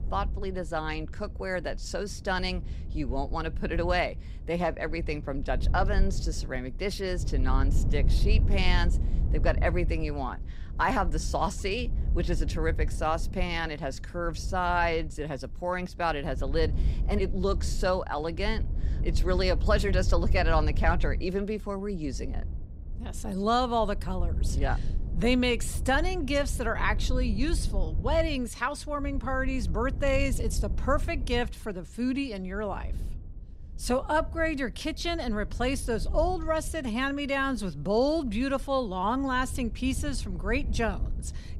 thoughtfully designed cookware that's so stunning, you won't want to put it away. They have everything from Dutch ovens to ceramic dishes to non stick sheet pans. They've got everything you want. I have the Saucy, which is a terrific saucepan. It has curved sides, it has a pouring spout, it has a lid, and it looks so elegant. It's really a pleasure just to look at it on the counter, even before we're using it. Yes, I love all the colors. Yeah. They make stunning gifts that are actually useful weddings, housewarming parties, birthdays. It's the perfect gift for the foodie in your life. So, upgrade your kitchen and replace those old rusted hand me downs with bold, beautiful, long lasting pieces from Great Jones.